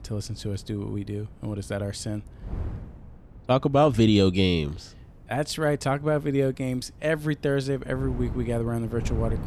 to listen to us do what we do. And what is that, our sin? Talk about video games. That's right. Talk about video games. Every Thursday of every week, we gather around the virtual water